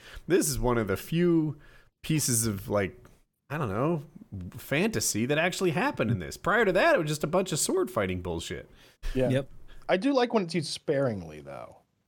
this is one of the few pieces of like i don't know fantasy that actually happened in this prior to that it was just a bunch of sword fighting bullshit yeah yep. i do like when it's used sparingly though